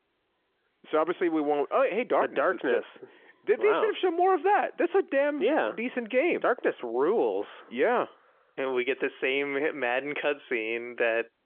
So obviously, we won't. Oh, hey, Darkness. The darkness. The, they wow. should have shown more of that. That's a damn yeah. decent game. Darkness rules. Yeah. And we get the same Madden cutscene that.